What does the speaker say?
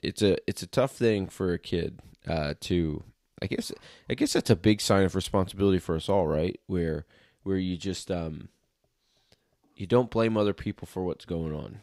a it's a tough thing for a kid uh to I guess I guess that's a big sign of responsibility for us all, right? Where where you just um you don't blame other people for what's going on.